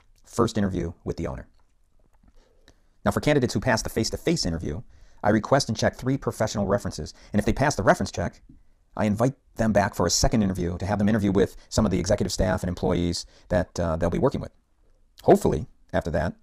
first interview with the owner. Now, for candidates who pass the face to face interview, I request and check three professional references. And if they pass the reference check, I invite them back for a second interview to have them interview with some of the executive staff and employees that uh, they'll be working with. Hopefully, after that,